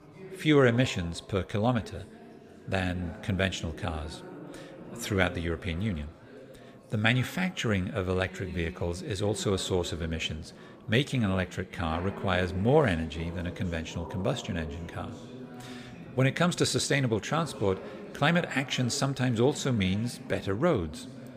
fewer emissions per kilometer than conventional cars throughout the European Union. The manufacturing of electric vehicles is also a source of emissions. Making an electric car requires more energy than a conventional combustion engine car. When it comes to sustainable transport, climate action sometimes also means better roads.